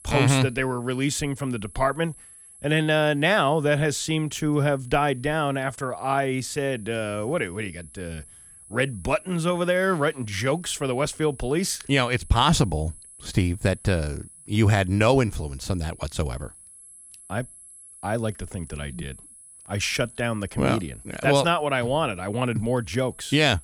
posts uh-huh. that they were releasing from the department and then uh, now that has seemed to have died down after I said, uh, what, do, what do you got? Uh, red buttons over there writing jokes for the Westfield police? You know, it's possible, Steve, that uh, you had no influence on that whatsoever. I, I like to think that I did. I shut down the comedian. Well, yeah, That's well, not what I wanted. I wanted more jokes. Yeah.